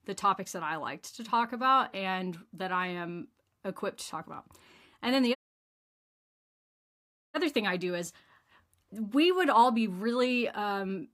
the topics that i liked to talk about and that i am equipped to talk about and then the other thing i do is we would all be really um,